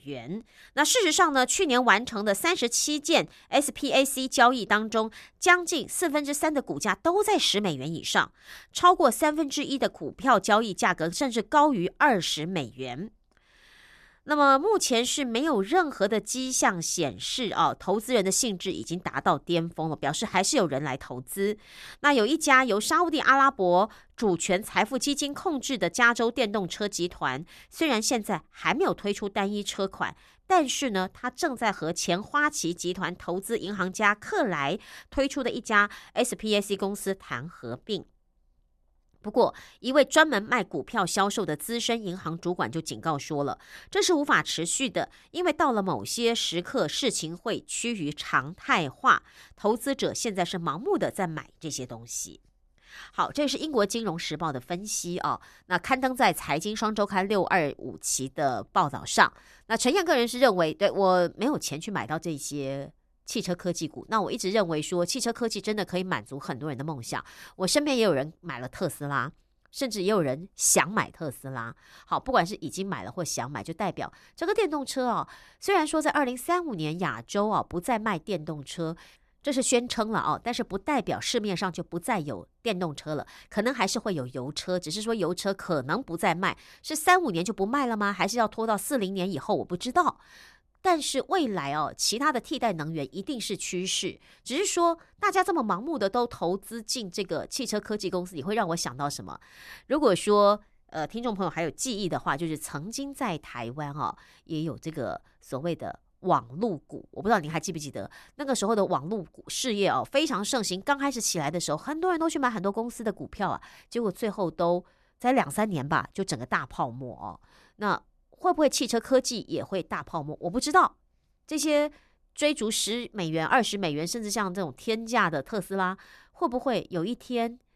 元。那事实上呢？去年完成的三十七件 SPAC 交易当中，将近四分之三的股价都在十美元以上，超过三分之一的股票交易价格甚至高于二十美元。那么目前是没有任何的迹象显示哦、啊，投资人的兴致已经达到巅峰了，表示还是有人来投资。那有一家由沙地阿拉伯主权财富基金控制的加州电动车集团，虽然现在还没有推出单一车款，但是呢，他正在和前花旗集团投资银行家克莱推出的一家 SPAC 公司谈合并。不过，一位专门卖股票销售的资深银行主管就警告说了：“这是无法持续的，因为到了某些时刻，事情会趋于常态化。投资者现在是盲目的在买这些东西。”好，这是英国金融时报的分析哦，那刊登在《财经双周刊》六二五期的报道上。那陈燕个人是认为，对我没有钱去买到这些。汽车科技股，那我一直认为说汽车科技真的可以满足很多人的梦想。我身边也有人买了特斯拉，甚至也有人想买特斯拉。好，不管是已经买了或想买，就代表整、这个电动车啊、哦。虽然说在二零三五年亚洲啊、哦、不再卖电动车，这是宣称了啊、哦，但是不代表市面上就不再有电动车了，可能还是会有油车，只是说油车可能不再卖，是三五年就不卖了吗？还是要拖到四零年以后？我不知道。但是未来哦，其他的替代能源一定是趋势，只是说大家这么盲目的都投资进这个汽车科技公司，你会让我想到什么？如果说呃听众朋友还有记忆的话，就是曾经在台湾哦也有这个所谓的网路股，我不知道你还记不记得那个时候的网路股事业哦非常盛行，刚开始起来的时候，很多人都去买很多公司的股票啊，结果最后都在两三年吧就整个大泡沫哦，那。会不会汽车科技也会大泡沫？我不知道。这些追逐十美元、二十美元，甚至像这种天价的特斯拉，会不会有一天